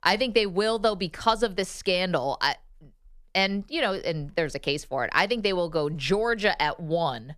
I think they will, though, because of this scandal. I, and you know and there's a case for it. I think they will go Georgia at 1.